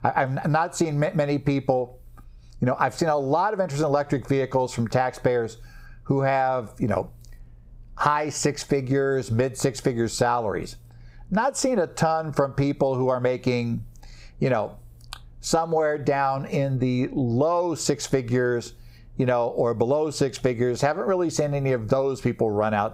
I've not seen many people, you know, I've seen a lot of interest in electric vehicles from taxpayers who have, you know, high six figures, mid six figures salaries. Not seen a ton from people who are making, you know, somewhere down in the low six figures, you know, or below six figures. Haven't really seen any of those people run